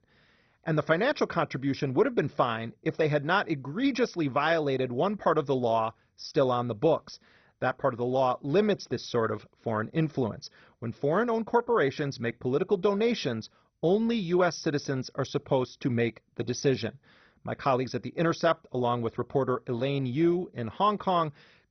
And the financial contribution would have been fine if they had not egregiously violated one part of the law still on the books. That part of the law limits this sort of foreign influence. When foreign owned corporations make political donations, only US citizens are supposed to make the decision. My colleagues at The Intercept, along with reporter Elaine Yu in Hong Kong,